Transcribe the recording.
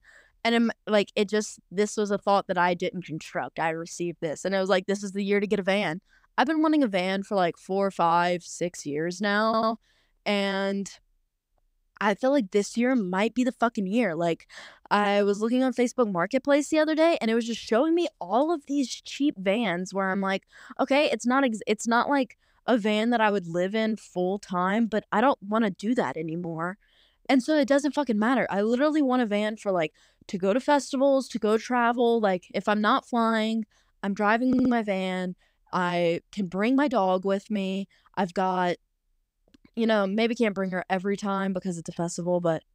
And I'm like, it just, this was a thought that I didn't construct. I received this. And I was like, this is the year to get a van. I've been wanting a van for like four, five, six years now and i feel like this year might be the fucking year like i was looking on facebook marketplace the other day and it was just showing me all of these cheap vans where i'm like okay it's not ex- it's not like a van that i would live in full time but i don't want to do that anymore and so it doesn't fucking matter i literally want a van for like to go to festivals to go travel like if i'm not flying i'm driving my van i can bring my dog with me i've got you know, maybe can't bring her every time because it's a festival, but